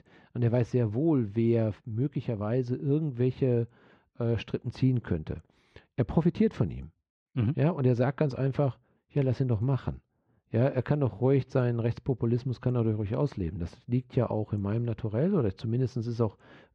Und er weiß sehr wohl, wer möglicherweise irgendwelche äh, stritten ziehen könnte. Er profitiert von ihm. Mhm. Ja, und er sagt ganz einfach, ja, lass ihn doch machen. Ja, er kann doch ruhig sein, Rechtspopulismus kann er doch ruhig ausleben. Das liegt ja auch in meinem Naturell oder zumindest ist es auch